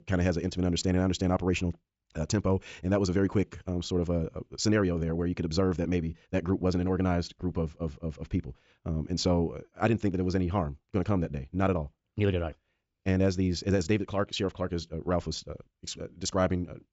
kind of has an intimate understanding. I understand operational. Uh, tempo, and that was a very quick um, sort of a, a scenario there, where you could observe that maybe that group wasn't an organized group of of of, of people, um, and so uh, I didn't think that there was any harm going to come that day, not at all. Neither did I. And as these, as, as David Clark, Sheriff Clark, as uh, Ralph was uh, ex- uh, describing, uh,